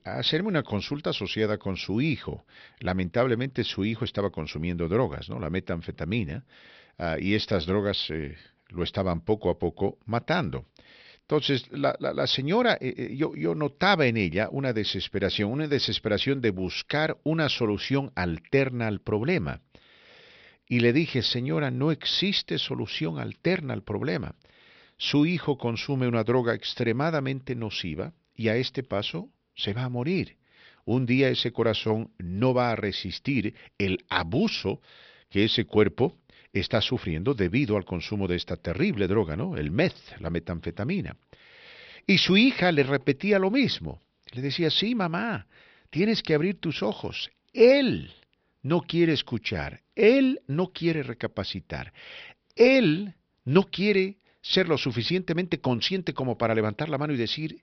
a hacerme una consulta asociada con su hijo. Lamentablemente su hijo estaba consumiendo drogas, ¿no? La metanfetamina, ah, y estas drogas eh, lo estaban poco a poco matando. Entonces, la, la, la señora, eh, yo, yo notaba en ella una desesperación, una desesperación de buscar una solución alterna al problema. Y le dije, señora, no existe solución alterna al problema. Su hijo consume una droga extremadamente nociva y a este paso se va a morir. Un día ese corazón no va a resistir el abuso que ese cuerpo... Está sufriendo debido al consumo de esta terrible droga, ¿no? El meth, la metanfetamina. Y su hija le repetía lo mismo. Le decía, sí, mamá, tienes que abrir tus ojos. Él no quiere escuchar. Él no quiere recapacitar. Él no quiere ser lo suficientemente consciente como para levantar la mano y decir,